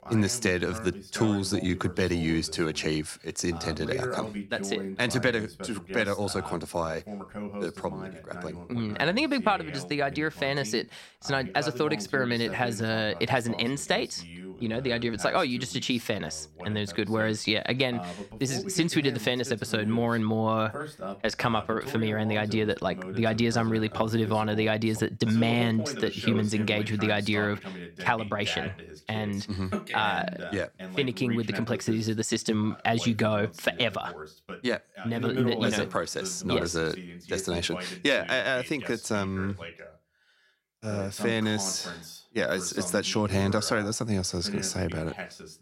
in the stead of the tools that you could better use to achieve its intended outcome. That's it. And to better to better also quantify. The problem that you're grappling, mm. and I think a big part of it is the idea of fairness. It, it's an, as a thought experiment, it has a, it has an end state. You know, the idea of it's like, oh, you just achieve fairness, and there's good. Whereas, yeah, again, this is since we did the fairness episode, more and more has come up for me around the idea that like the ideas I'm really positive on are the ideas that demand that humans engage with the idea of calibration and mm-hmm. uh, yeah. finicking with the complexities of the system as you go forever. Yeah, never you as know, a process, not yeah. as a Destination, yeah. I, I think it's um, uh, fairness. Yeah, it's it's that shorthand. Oh, sorry, there's something else I was going to say about it.